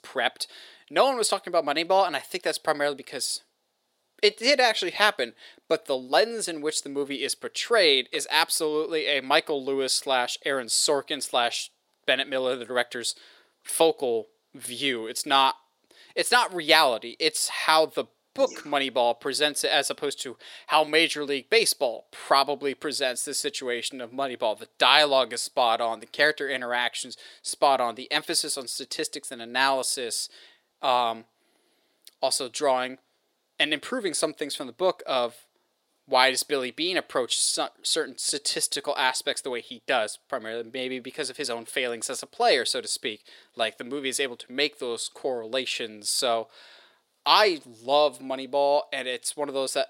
prepped. No one was talking about Moneyball, and I think that's primarily because it did actually happen. But the lens in which the movie is portrayed is absolutely a Michael Lewis slash Aaron Sorkin slash Bennett Miller the director's focal view. It's not it's not reality. It's how the book moneyball presents it as opposed to how major league baseball probably presents the situation of moneyball the dialogue is spot on the character interactions spot on the emphasis on statistics and analysis um, also drawing and improving some things from the book of why does billy bean approach some, certain statistical aspects the way he does primarily maybe because of his own failings as a player so to speak like the movie is able to make those correlations so I love Moneyball, and it's one of those that